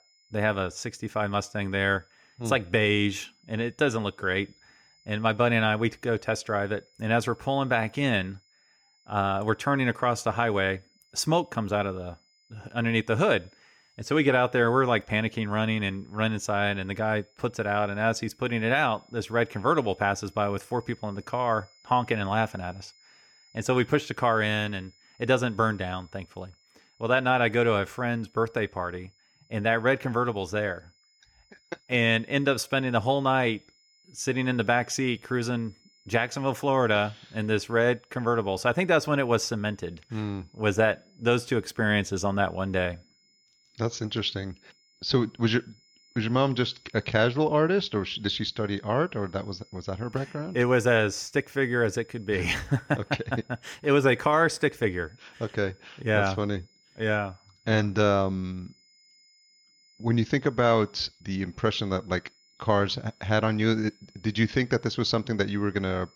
they have a 65 mustang there it's mm-hmm. like beige and it doesn't look great and my buddy and i we go test drive it and as we're pulling back in uh, we're turning across the highway smoke comes out of the underneath the hood and so we get out there we're like panicking running and running inside and the guy puts it out and as he's putting it out this red convertible passes by with four people in the car honking and laughing at us and so we push the car in and it doesn't burn down thankfully well that night i go to a friend's birthday party and that red convertible's there, and end up spending the whole night sitting in the back seat cruising Jacksonville, Florida, in this red convertible. So I think that's when it was cemented. Mm. Was that those two experiences on that one day? That's interesting. So was your was your mom just a casual artist, or did she study art, or that was was that her background? It was as stick figure as it could be. okay, it was a car stick figure. Okay, yeah, that's funny. Yeah, and um. When you think about the impression that like cars had on you, did you think that this was something that you were going to